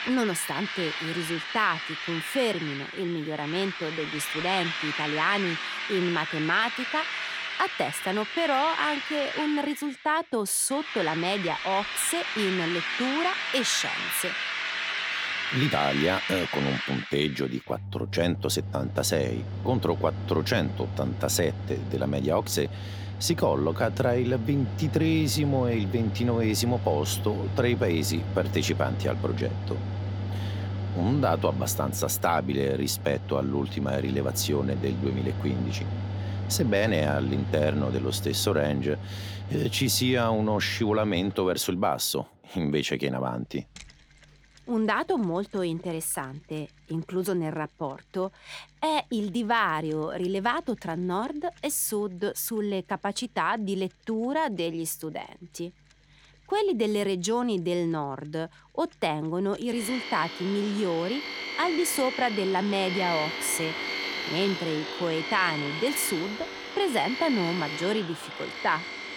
Nonostante i risultati confermino il miglioramento degli studenti italiani in matematica, attestano però anche un risultato sotto la media Oxe in lettura e scienze. L'Italia, con un punteggio di 476 contro 487 della media Oxe, si colloca tra il 23 e il 29 posto tra i paesi partecipanti al progetto. Un dato abbastanza stabile rispetto all'ultima rilevazione del 2015, sebbene all'interno dello stesso range eh, ci sia uno scivolamento verso il basso invece che in avanti. Un dato molto interessante, incluso nel rapporto, è il divario rilevato tra nord e sud sulle capacità di lettura degli studenti. Quelli delle regioni del nord ottengono i risultati migliori al di sopra della media oxe, mentre i coetanei del sud presentano maggiori difficoltà.